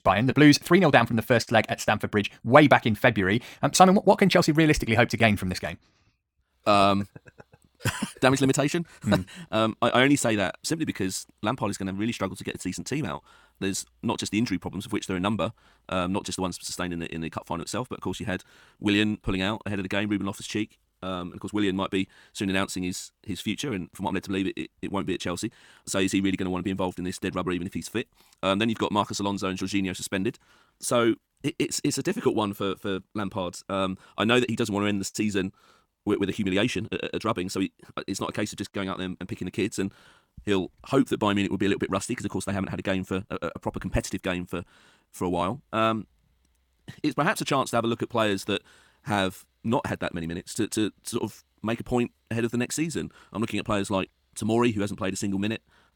Bayern. The Blues 3 0 down from the first leg at Stamford Bridge way back in February. Um, Simon, what, what can Chelsea realistically hope to gain from this game? Um, damage limitation. mm. um, I, I only say that simply because Lampard is going to really struggle to get a decent team out. There's. Not just the injury problems, of which there are a number, um, not just the ones sustained in the, in the cup final itself, but of course you had William pulling out ahead of the game, Ruben Loftus cheek. Um, and of course, William might be soon announcing his his future, and from what I'm led to believe, it, it, it won't be at Chelsea. So, is he really going to want to be involved in this dead rubber, even if he's fit? Um, then you've got Marcus Alonso and Jorginho suspended. So. It's it's a difficult one for for Lampard. Um, I know that he doesn't want to end the season with, with a humiliation, a, a drubbing. So he, it's not a case of just going out there and, and picking the kids. And he'll hope that by Munich it will be a little bit rusty because, of course, they haven't had a game for a, a, a proper competitive game for for a while. Um, it's perhaps a chance to have a look at players that have. Not had that many minutes to, to to sort of make a point ahead of the next season. I'm looking at players like Tamori, who hasn't played a single minute.